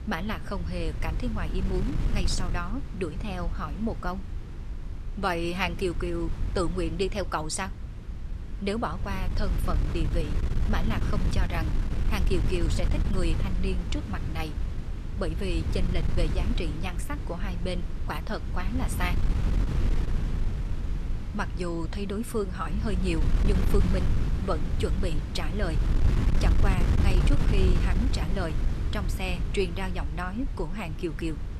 mã là không hề cảm thấy ngoài ý muốn ngay sau đó đuổi theo hỏi một câu vậy hàng kiều kiều tự nguyện đi theo cậu sao nếu bỏ qua thân phận địa vị mã là không cho rằng hàng kiều kiều sẽ thích người thanh niên trước mặt này bởi vì chênh lệch về giá trị nhan sắc của hai bên quả thật quá là xa. Mặc dù thấy đối phương hỏi hơi nhiều nhưng Phương Minh vẫn chuẩn bị trả lời. Chẳng qua ngay trước khi hắn trả lời, trong xe truyền ra giọng nói của hàng kiều kiều.